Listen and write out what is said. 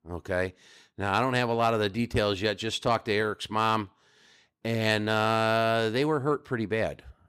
Okay, now I don't have a lot of the details yet. Just talked to Eric's mom, and uh, they were hurt pretty bad.